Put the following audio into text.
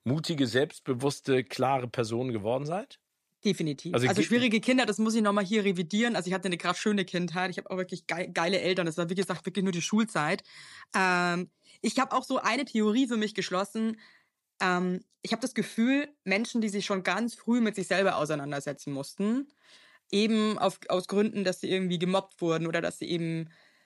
mutige, selbstbewusste, klare Personen geworden seid? definitiv also, also schwierige Kinder das muss ich nochmal hier revidieren also ich hatte eine Kraft schöne Kindheit ich habe auch wirklich geile Eltern das war wie gesagt wirklich nur die Schulzeit ähm, ich habe auch so eine Theorie für mich geschlossen ähm, ich habe das Gefühl Menschen die sich schon ganz früh mit sich selber auseinandersetzen mussten eben auf, aus Gründen, dass sie irgendwie gemobbt wurden oder dass sie eben